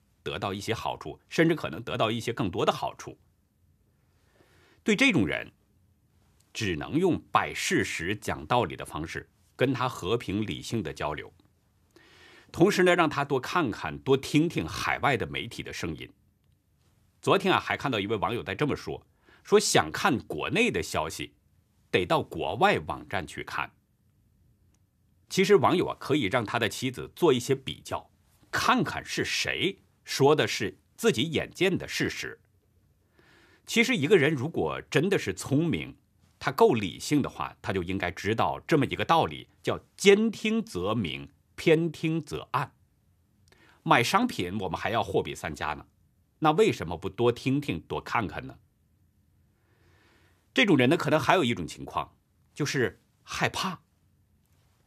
得到一些好处，甚至可能得到一些更多的好处。对这种人，只能用摆事实、讲道理的方式跟他和平理性的交流。同时呢，让他多看看、多听听海外的媒体的声音。昨天啊，还看到一位网友在这么说：“说想看国内的消息，得到国外网站去看。”其实，网友啊可以让他的妻子做一些比较，看看是谁说的是自己眼见的事实。其实，一个人如果真的是聪明，他够理性的话，他就应该知道这么一个道理，叫兼听则明。偏听则暗，买商品我们还要货比三家呢，那为什么不多听听、多看看呢？这种人呢，可能还有一种情况，就是害怕